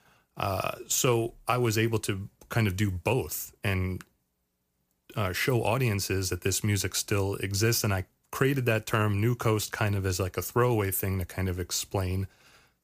uh, so I was able to kind of do both and uh, show audiences that this music still exists. And I created that term, New Coast, kind of as like a throwaway thing to kind of explain